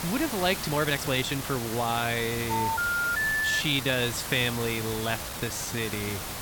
would have liked more of an explanation for why Shida's family left the city.